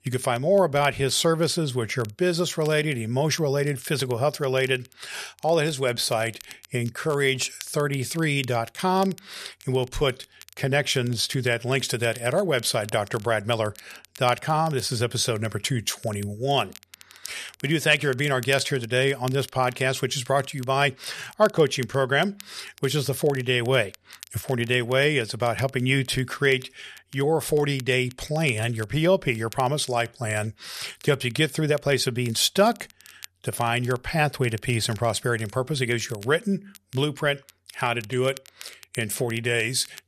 You can find more about his services, which are business related, emotional related, physical health related, all at his website, encourage33.com. And we'll put connections to that, links to that at our website, drbradmiller.com. This is episode number 221. We do thank you for being our guest here today on this podcast, which is brought to you by our coaching program, which is the 40 day way. The 40 day way is about helping you to create your 40 day plan, your POP, your promised life plan to help you get through that place of being stuck to find your pathway to peace and prosperity and purpose. It gives you a written blueprint how to do it in 40 days.